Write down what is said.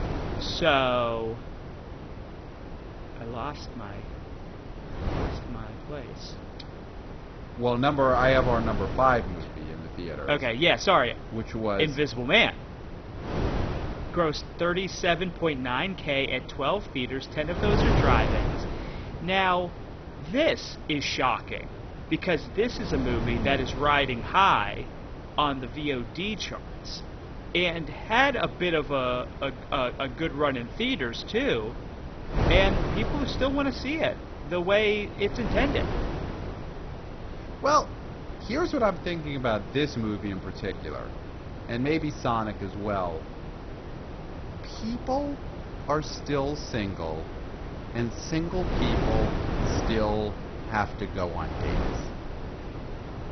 So, I lost my, I lost my place. Well, number I have our number five movie in the theater. Okay, yeah, sorry. Which was Invisible Man. Grossed thirty-seven point nine K at twelve theaters. Ten of those are drive-ins. Now, this is shocking because this is a movie mm-hmm. that is riding high on the VOD chart. And had a bit of a, a a good run in theaters, too. And people still want to see it the way it's intended. Well, here's what I'm thinking about this movie in particular, and maybe Sonic as well. People are still single, and single people still have to go on dates.